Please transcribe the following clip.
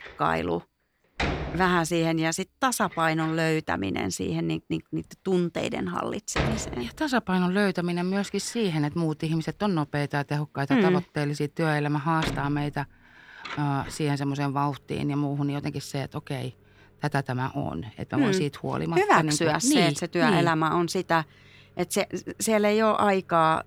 vähän siihen ja sitten tasapainon löytäminen siihen niiden niin, niin tunteiden hallitsemiseen. Ja tasapainon löytäminen myöskin siihen, että muut ihmiset on nopeita ja tehokkaita ja mm. tavoitteellisia. Työelämä haastaa meitä äh, siihen semmoiseen vauhtiin ja muuhun, niin jotenkin se, että okei. Okay, Tätä tämä on, että mä voin siitä huolimatta... Hyväksyä niin kuin, se, niin, että se työelämä niin. on sitä, että se, siellä ei ole aikaa